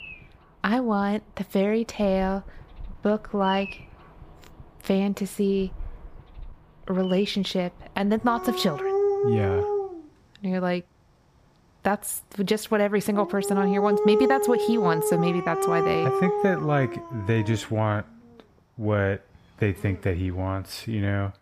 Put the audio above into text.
I want the fairy tale, book like f- fantasy relationship and then lots of children yeah and you're like that's just what every single person on here wants maybe that's what he wants so maybe that's why they i think that like they just want what they think that he wants you know